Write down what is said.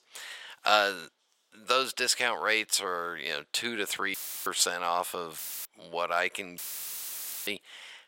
Uh, those discount rates are you know two to three percent off of what I can usually.